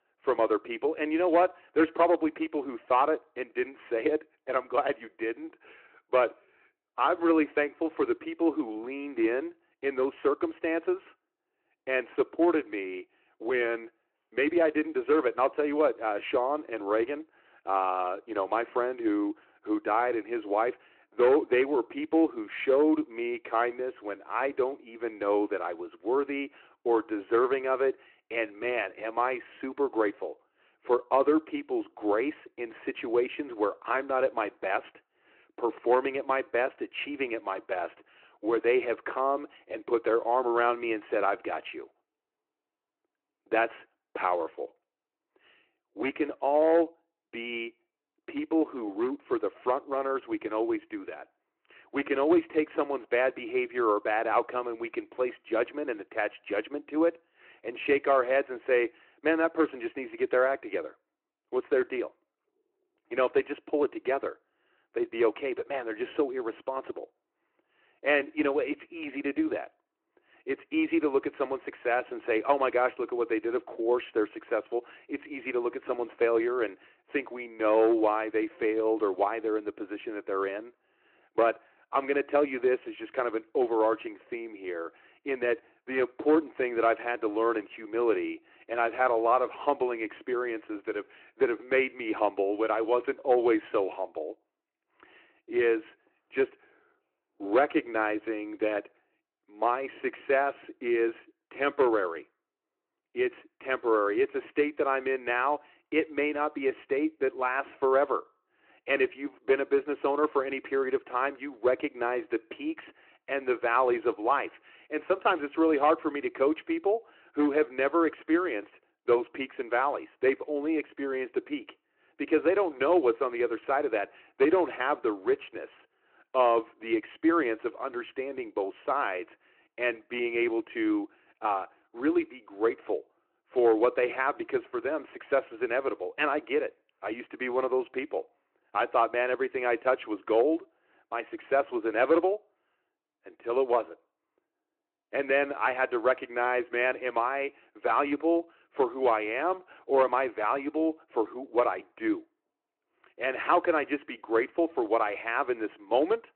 from other people. And you know what? There's probably people who thought it and didn't say it. And I'm glad you didn't. But I'm really thankful for the people who leaned in in those circumstances and supported me when. Maybe I didn't deserve it, and I'll tell you what, uh, Sean and Reagan, uh, you know my friend who who died and his wife, though they were people who showed me kindness when I don't even know that I was worthy or deserving of it. And man, am I super grateful for other people's grace in situations where I'm not at my best, performing at my best, achieving at my best, where they have come and put their arm around me and said, "I've got you." That's Powerful. We can all be people who root for the front runners. We can always do that. We can always take someone's bad behavior or bad outcome and we can place judgment and attach judgment to it and shake our heads and say, man, that person just needs to get their act together. What's their deal? You know, if they just pull it together, they'd be okay. But man, they're just so irresponsible. And, you know, it's easy to do that. It's easy to look at someone's success and say, "Oh my gosh, look at what they did. Of course they're successful." It's easy to look at someone's failure and think we know why they failed or why they're in the position that they're in. But I'm going to tell you this is just kind of an overarching theme here in that the important thing that I've had to learn in humility and I've had a lot of humbling experiences that have that have made me humble when I wasn't always so humble is just recognizing that my success is temporary. It's temporary. It's a state that I'm in now. It may not be a state that lasts forever. And if you've been a business owner for any period of time, you recognize the peaks and the valleys of life. And sometimes it's really hard for me to coach people who have never experienced those peaks and valleys. They've only experienced a peak because they don't know what's on the other side of that. They don't have the richness. Of the experience of understanding both sides and being able to uh, really be grateful for what they have, because for them success is inevitable. and I get it. I used to be one of those people. I thought, man, everything I touched was gold, my success was inevitable until it wasn't. And then I had to recognize, man, am I valuable for who I am, or am I valuable for who what I do? And how can I just be grateful for what I have in this moment,